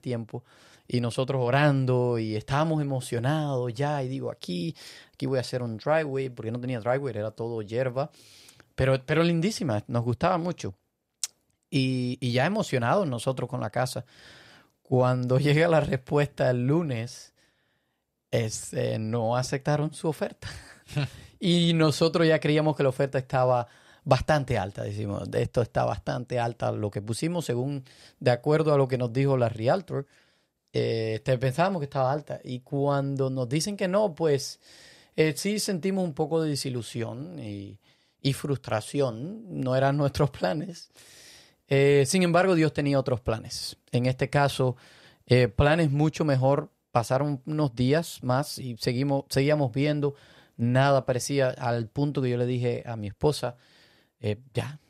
tiempo. Y nosotros orando, y estábamos emocionados ya. Y digo, aquí, aquí voy a hacer un driveway, porque no tenía driveway, era todo hierba. Pero, pero lindísima. Nos gustaba mucho. Y, y ya emocionados nosotros con la casa. Cuando llega la respuesta el lunes, es, eh, no aceptaron su oferta. y nosotros ya creíamos que la oferta estaba bastante alta. Decimos, esto está bastante alta. Lo que pusimos según, de acuerdo a lo que nos dijo la Realtor, eh, pensábamos que estaba alta. Y cuando nos dicen que no, pues eh, sí sentimos un poco de desilusión y y frustración, no eran nuestros planes. Eh, sin embargo, Dios tenía otros planes. En este caso, eh, planes mucho mejor. Pasaron unos días más y seguimos, seguíamos viendo. Nada parecía al punto que yo le dije a mi esposa: eh, Ya,